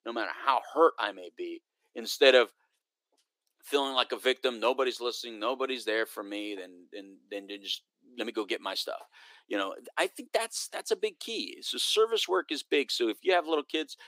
no matter how hurt i may be instead of feeling like a victim nobody's listening nobody's there for me then then then just let me go get my stuff you know i think that's that's a big key so service work is big so if you have little kids